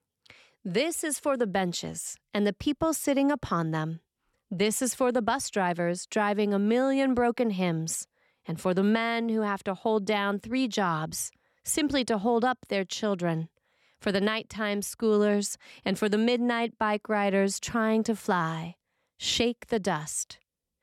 This is for the benches and the people sitting upon them. This is for the bus drivers driving a million broken hymns, and for the men who have to hold down three jobs. Simply to hold up their children. For the nighttime schoolers and for the midnight bike riders trying to fly, shake the dust.